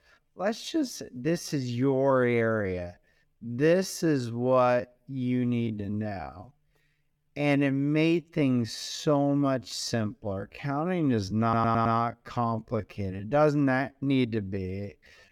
let's just this is your area. This is what you need to know. And it made things so much simpler. Accounting is not complicated. It doesn't need to be.